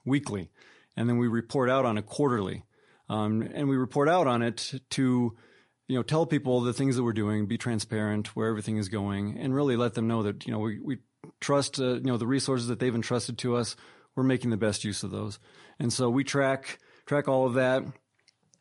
weekly and then we report out on it quarterly um, and we report out on it to you know tell people the things that we're doing be transparent where everything is going and really let them know that you know we, we trust uh, you know the resources that they've entrusted to us we're making the best use of those and so we track track all of that